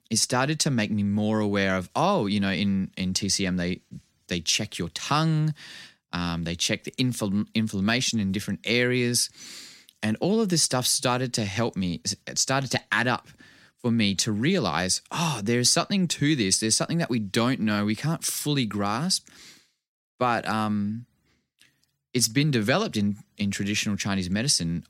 it started to make me more aware of, oh, you know, in in TCM they they check your tongue. Um, they check the inflammation in different areas, and all of this stuff started to help me. It started to add up for me to realise, oh, there is something to this. There's something that we don't know. We can't fully grasp, but um, it's been developed in in traditional Chinese medicine